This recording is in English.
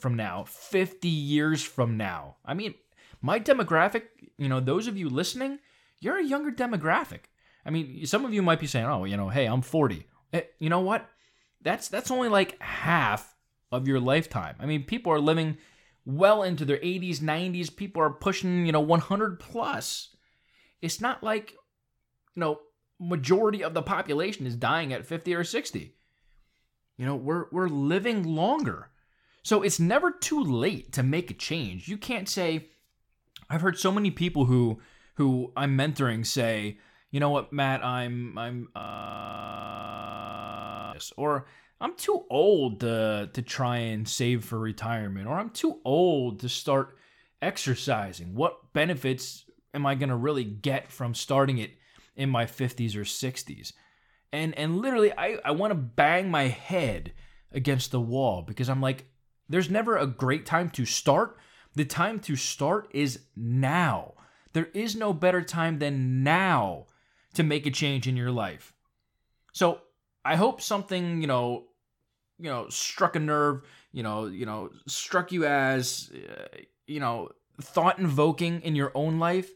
now fifty years from now i mean my demographic you know those of you listening you're a younger demographic i mean some of you might be saying oh you know hey i'm 40 you know what that's that's only like half of your lifetime i mean people are living well into their 80s, 90s, people are pushing, you know, 100 plus. It's not like, you know, majority of the population is dying at 50 or 60. You know, we're we're living longer. So it's never too late to make a change. You can't say I've heard so many people who who I'm mentoring say, "You know what, Matt, I'm I'm business." Or I'm too old uh, to try and save for retirement, or I'm too old to start exercising. What benefits am I going to really get from starting it in my 50s or 60s? And, and literally, I, I want to bang my head against the wall because I'm like, there's never a great time to start. The time to start is now. There is no better time than now to make a change in your life. So I hope something, you know you know struck a nerve, you know, you know struck you as, uh, you know, thought invoking in your own life